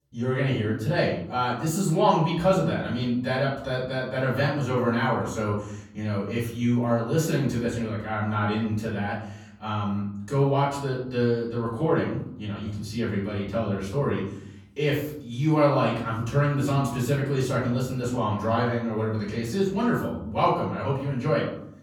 you're gonna hear it today. Uh, this is long because of that. I mean, that, ep- that that that event was over an hour. So, you know, if you are listening to this and you're like, I'm not into that, um, go watch the the the recording. You know, you can see everybody tell their story. If you are like, I'm turning this on specifically so I can listen to this while I'm driving or whatever the case is, wonderful. Welcome. I hope you enjoy it.